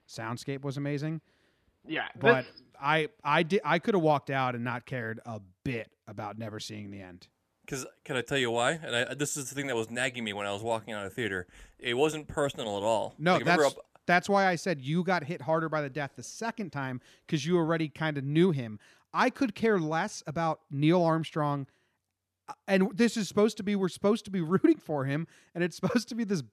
soundscape was amazing. Yeah, but this. I I di- I could have walked out and not cared a bit about never seeing the end. Cause, can I tell you why? And I, this is the thing that was nagging me when I was walking out of the theater. It wasn't personal at all. No, like, that's I up- that's why I said you got hit harder by the death the second time because you already kind of knew him. I could care less about Neil Armstrong, and this is supposed to be we're supposed to be rooting for him, and it's supposed to be this